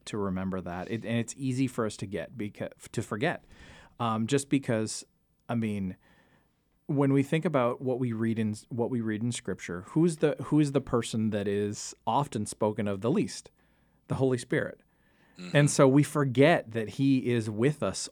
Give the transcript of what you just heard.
to remember that it, and it's easy for us to get beca- to forget um, just because i mean when we think about what we read in what we read in scripture who's the, who is the person that is often spoken of the least the holy spirit and so we forget that he is with us